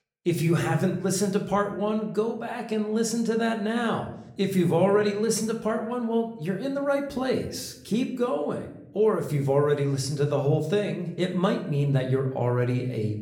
If you haven't listened to part 1, go back and listen to that now. If you've already listened to part 1, well, you're in the right place. Keep going. Or if you've already listened to the whole thing, it might mean that you're already a